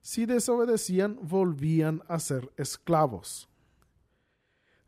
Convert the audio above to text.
Si desobedecían volvían a ser esclavos.